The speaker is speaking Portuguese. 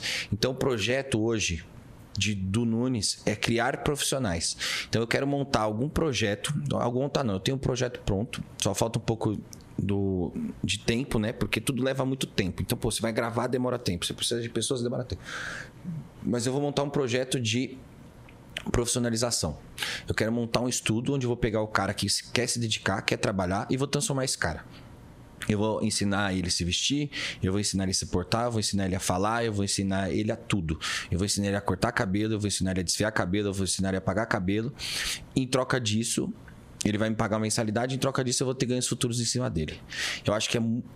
Então o projeto hoje de do Nunes é criar profissionais. Então eu quero montar algum projeto, algum tá não, eu tenho um projeto pronto, só falta um pouco do. De tempo, né? Porque tudo leva muito tempo, então pô, você vai gravar, demora tempo. Você precisa de pessoas, demora tempo. Mas eu vou montar um projeto de profissionalização. Eu quero montar um estudo onde eu vou pegar o cara que quer se dedicar, quer trabalhar e vou transformar esse cara. Eu vou ensinar ele a se vestir, eu vou ensinar ele a se portar, vou ensinar ele a falar, eu vou ensinar ele a tudo. Eu vou ensinar ele a cortar cabelo, eu vou ensinar ele a desfiar cabelo, eu vou ensinar ele a pagar cabelo em troca disso. Ele vai me pagar uma mensalidade, em troca disso eu vou ter ganhos futuros em cima dele. Eu acho que é,